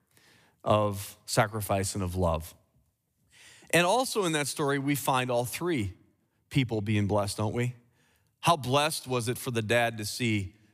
of sacrifice and of love. And also in that story, we find all three people being blessed, don't we? How blessed was it for the dad to see